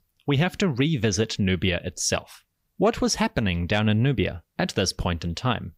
we have to revisit Nubia itself. What was happening down in Nubia at this point in time?